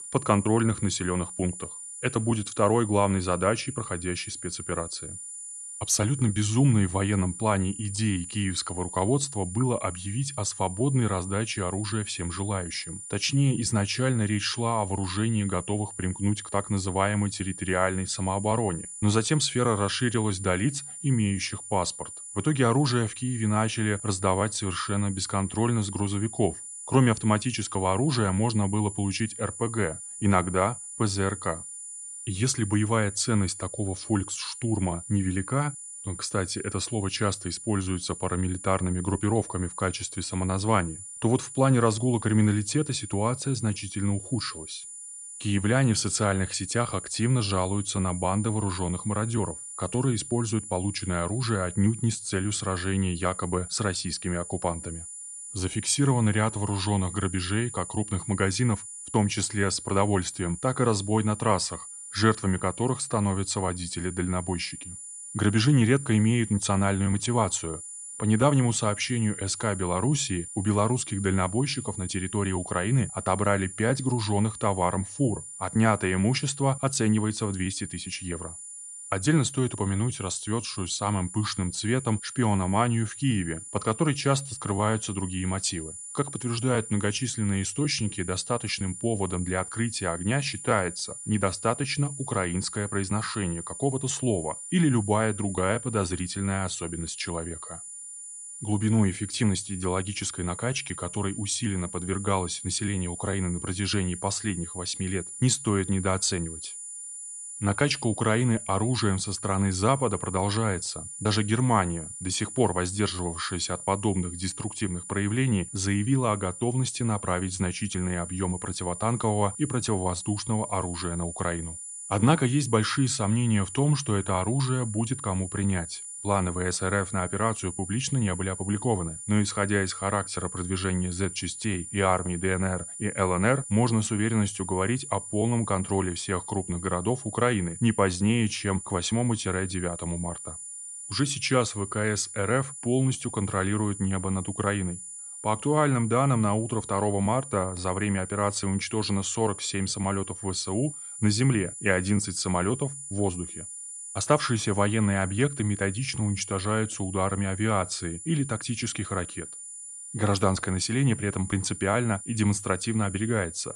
в подконтрольных населенных пунктах. Это будет второй главной задачей проходящей спецоперации. Абсолютно безумной в военном плане идеей киевского руководства было объявить о свободной раздаче оружия всем желающим. Точнее, изначально речь шла о вооружении готовых примкнуть к так называемой территориальной самообороне. Но затем сфера расширилась до лиц, имеющих паспорт. В итоге оружие в Киеве начали раздавать совершенно бесконтрольно с грузовиков. Кроме автоматического оружия можно было получить РПГ, иногда ПЗРК. Если боевая ценность такого фольксштурма невелика, то, кстати, это слово часто используется парамилитарными группировками в качестве самоназвания, то вот в плане разгула криминалитета ситуация значительно ухудшилась. Киевляне в социальных сетях активно жалуются на банды вооруженных мародеров, которые используют полученное оружие отнюдь не с целью сражения якобы с российскими оккупантами. Зафиксирован ряд вооруженных грабежей, как крупных магазинов, в том числе с продовольствием, так и разбой на трассах, жертвами которых становятся водители-дальнобойщики. Грабежи нередко имеют национальную мотивацию. По недавнему сообщению СК Белоруссии, у белорусских дальнобойщиков на территории Украины отобрали пять груженных товаром фур. Отнятое имущество оценивается в 200 тысяч евро. Отдельно стоит упомянуть расцветшую самым пышным цветом шпиономанию в Киеве, под которой часто скрываются другие мотивы. Как подтверждают многочисленные источники, достаточным поводом для открытия огня считается недостаточно украинское произношение какого-то слова или любая другая подозрительная особенность человека. Глубину эффективности идеологической накачки, которой усиленно подвергалось население Украины на протяжении последних восьми лет, не стоит недооценивать. Накачка Украины оружием со стороны Запада продолжается. Даже Германия, до сих пор воздерживавшаяся от подобных деструктивных проявлений, заявила о готовности направить значительные объемы противотанкового и противовоздушного оружия на Украину. Однако есть большие сомнения в том, что это оружие будет кому принять. Планы ВСРФ на операцию публично не были опубликованы, но исходя из характера продвижения Z-частей и армии ДНР и ЛНР, можно с уверенностью говорить о полном контроле всех крупных городов Украины не позднее, чем к 8-9 марта. Уже сейчас ВКС РФ полностью контролирует небо над Украиной. По актуальным данным, на утро 2 марта за время операции уничтожено 47 самолетов ВСУ на земле и 11 самолетов в воздухе. Оставшиеся военные объекты методично уничтожаются ударами авиации или тактических ракет. Гражданское население при этом принципиально и демонстративно оберегается,